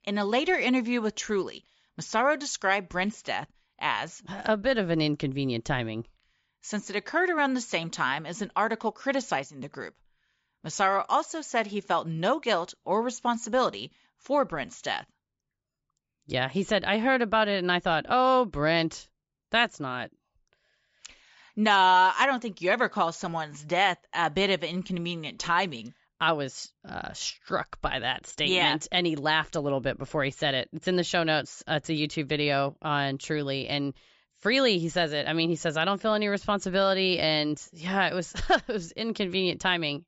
in a later interview with truly masaro described brent's death as a bit of an inconvenient timing, since it occurred around the same time as an article criticizing the group. Massaro also said he felt no guilt or responsibility for Brent's death. Yeah, he said, I heard about it and I thought, oh, Brent, that's not. Nah, I don't think you ever call someone's death a bit of inconvenient timing. I was uh, struck by that statement, yeah. and he laughed a little bit before he said it. It's in the show notes. It's a YouTube video on Truly and Freely. He says it. I mean, he says I don't feel any responsibility, and yeah, it was it was inconvenient timing.